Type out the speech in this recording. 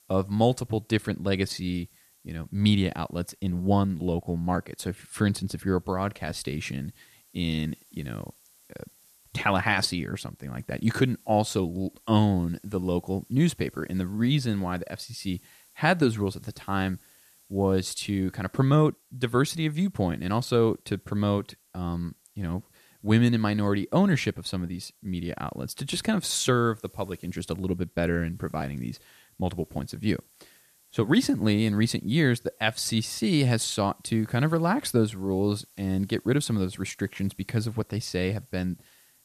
of multiple different legacy, you know, media outlets in one local market. So, if, for instance, if you're a broadcast station in you know uh, tallahassee or something like that you couldn't also own the local newspaper and the reason why the fcc had those rules at the time was to kind of promote diversity of viewpoint and also to promote um, you know women and minority ownership of some of these media outlets to just kind of serve the public interest a little bit better in providing these multiple points of view so recently, in recent years, the FCC has sought to kind of relax those rules and get rid of some of those restrictions because of what they say have been,